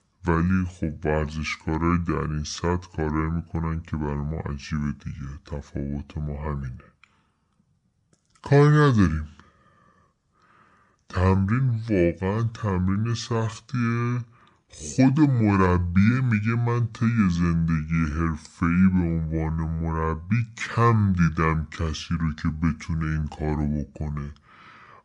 ولی خب ورزشکارای در این صد کارای میکنن که بر ما عجیبه دیگه تفاوت ما همینه کاری نداریم تمرین واقعا تمرین سختیه خود مربیه میگه من طی زندگی حرفه‌ای به عنوان مربی کم دیدم کسی رو که بتونه این کارو بکنه